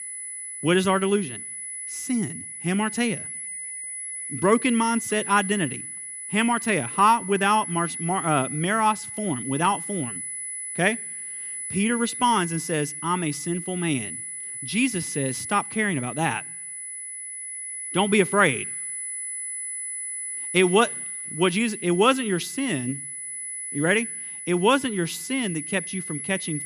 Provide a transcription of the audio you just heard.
what is our delusion? Sin, hamartia, broken mindset, identity, hamartia, ha, without maros mar- uh, form, without form. Okay, Peter responds and says, "I'm a sinful man." Jesus says, "Stop caring about that. Don't be afraid. It what what you It wasn't your sin." You ready? It wasn't your sin that kept you from catching